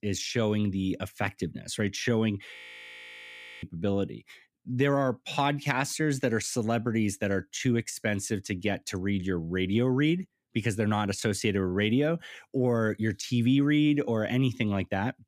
is showing the effectiveness, right? Showing capability. There are podcasters that are celebrities that are too expensive to get to read your radio read because they're not associated with radio or your TV read or anything like that